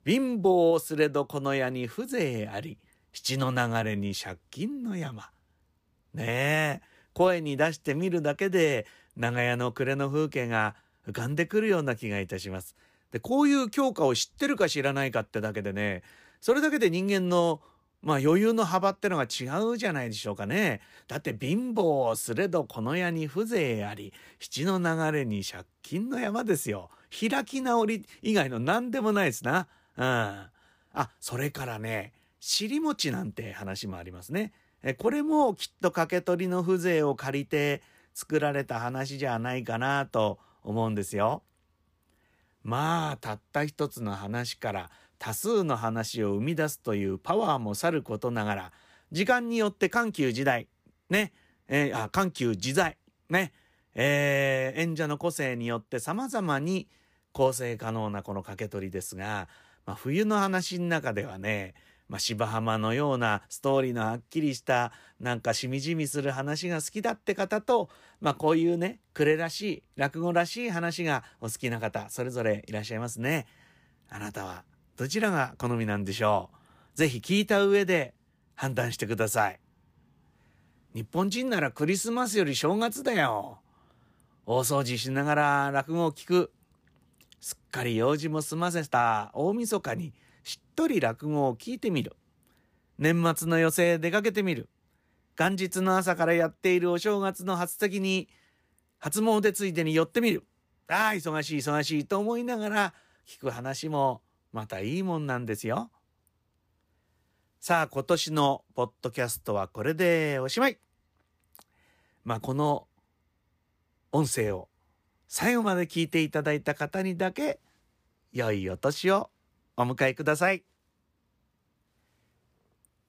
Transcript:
貧乏すれどこの矢に風情あり、七の流れに借金の山。ねえ、声に出してみるだけで、長屋の暮れの風景が浮かんでくるような気がいたします。で、こういう教科を知ってるか知らないかってだけでね、それだけで人間のまあ余裕の幅ってのが違うじゃないでしょうかね。だって貧乏すれどこの家に風情あり、七の流れに借金の山ですよ。開き直り以外の何でもないですな。うん。あ、それからね、尻餅なんて話もありますね。これもきっと掛け取りの風情を借りて作られた話じゃないかなと思うんですよ。まあ、たった一つの話から多数の話を生み出すというパワーもさることながら、時間によって緩急時代、ね、えーあ、緩急自在、ね、えー、演者の個性によって様々に構成可能なこの掛け取りですが、まあ、冬の話の中ではね、まあ、芝浜のようなストーリーのはっきりした、なんかしみじみする話が好きだって方と、まあ、こういうね、暮れらしい、落語らしい話がお好きな方、それぞれいらっしゃいますね。あなたはどちらが好みなんでしょうぜひ聞いた上で判断してください。日本人ならクリスマスより正月だよ。大掃除しながら落語を聞く。すっかり用事も済ませた大晦日に、しっとり落語を聞いてみる。年末の予定出かけてみる。元日の朝からやっているお正月の初席に初詣でついでに寄ってみる。ああ、忙しい忙しいと思いながら聞く話もまたいいもんなんですよ。さあ、今年のポッドキャストはこれでおしまい。まあ、この音声を最後まで聞いていただいた方にだけ良いお年をお迎えください